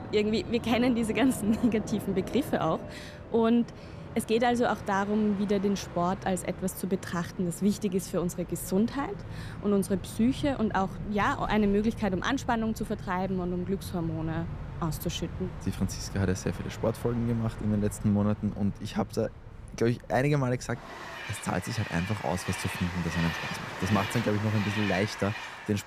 Irgendwie, wir kennen diese ganzen negativen Begriffe auch. Und es geht also auch darum, wieder den Sport als etwas zu betrachten, das wichtig ist für unsere Gesundheit und unsere Psyche und auch ja, eine Möglichkeit, um Anspannung zu vertreiben und um Glückshormone auszuschütten. Sie, Franziska, hat ja sehr viele Sportfolgen gemacht in den letzten Monaten und ich habe da glaube ich, einige Male gesagt, es zahlt sich halt einfach aus, was zu finden, das einem Spaß macht. Das macht es dann, glaube ich, noch ein bisschen leichter, den